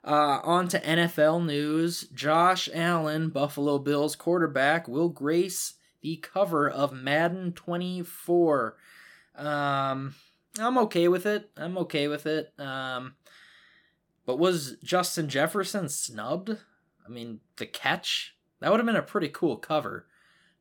Uh, on to NFL news. Josh Allen, Buffalo Bills quarterback, will grace the cover of Madden 24. Um, I'm okay with it. I'm okay with it. Um, but was Justin Jefferson snubbed? I mean, the catch? That would have been a pretty cool cover,